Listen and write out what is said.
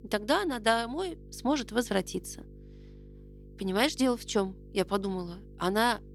И тогда она домой сможет возвратиться. Понимаешь, дело в чем? Я подумала, она